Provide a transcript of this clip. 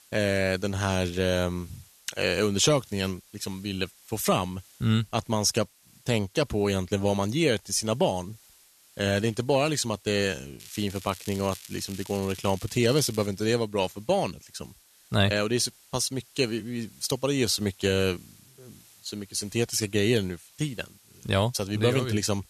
eh, den här eh, undersökningen liksom ville få fram. Mm. Att man ska tänka på egentligen vad man ger till sina barn. Eh, det är inte bara liksom att det är fin förpackning och att liksom det går någon reklam på tv så behöver inte det vara bra för barnet. Liksom. Nej. Och det är så pass mycket, vi stoppar i oss så mycket, så mycket syntetiska grejer nu för tiden. Ja, så att vi behöver inte vi. liksom,